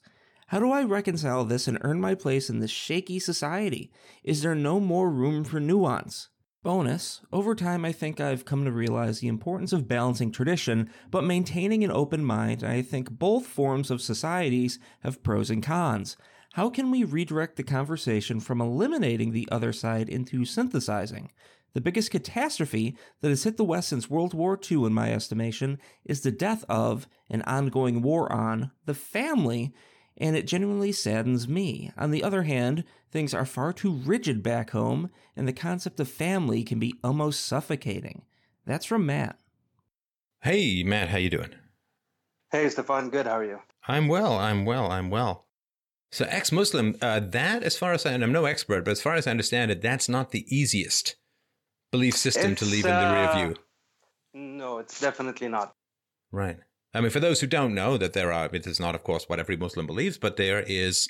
How do I reconcile this and earn my place in this shaky society? Is there no more room for nuance? Bonus over time, I think I've come to realize the importance of balancing tradition but maintaining an open mind. I think both forms of societies have pros and cons how can we redirect the conversation from eliminating the other side into synthesizing the biggest catastrophe that has hit the west since world war ii in my estimation is the death of an ongoing war on the family and it genuinely saddens me on the other hand things are far too rigid back home and the concept of family can be almost suffocating that's from matt hey matt how you doing hey stefan good how are you. i'm well i'm well i'm well so ex Muslim uh, that as far as I and I'm no expert, but as far as I understand it, that's not the easiest belief system it's, to leave uh, in the rear view no it's definitely not right I mean for those who don't know that there are it is not of course what every Muslim believes, but there is